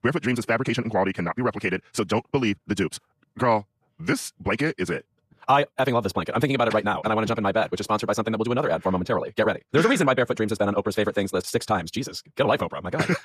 Barefoot Dreams' fabrication and quality cannot be replicated, so don't believe the dupes. Girl, this blanket is it. I effing love this blanket. I'm thinking about it right now, and I want to jump in my bed, which is sponsored by something that we'll do another ad for momentarily. Get ready. There's a reason why Barefoot Dreams has been on Oprah's favorite things list six times. Jesus, get a life, Oprah. My